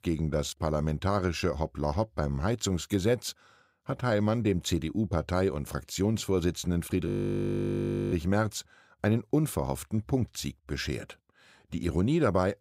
gegen das parlamentarische Hopplahopp beim Heizungsgesetz, hat Heilmann dem CDU-Partei und Fraktionsvorsitzenden Friedrich Merz einen unverhofften Punktsieg beschert. Die Ironie dabei,